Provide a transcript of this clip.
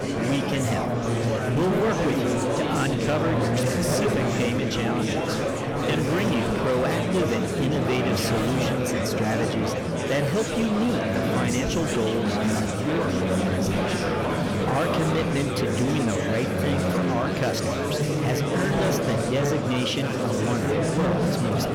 we can help. We'll work with you to uncover your specific payment challenges and bring you proactive and innovative solutions and strategies that help you meet the financial goals of your organization. Our commitment to doing the right thing for our customers has earned us the designation of one of the world's most